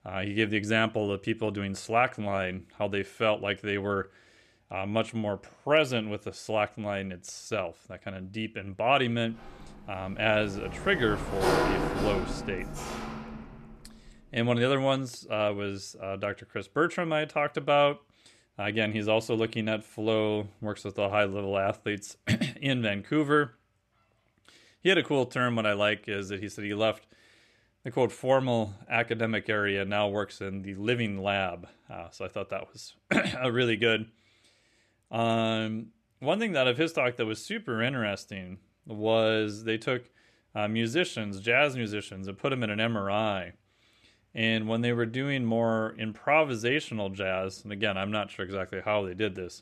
he uh, gave the example of people doing slackline how they felt like they were uh, much more present with the slackline itself that kind of deep embodiment um, as a trigger for a flow state and one of the other ones uh, was uh, dr chris bertram i talked about uh, again he's also looking at flow works with the high level athletes in vancouver he had a cool term what i like is that he said he left the quote, formal academic area now works in the living lab. Uh, so I thought that was really good. Um, one thing that of his talk that was super interesting was they took uh, musicians, jazz musicians, and put them in an MRI. And when they were doing more improvisational jazz, and again, I'm not sure exactly how they did this,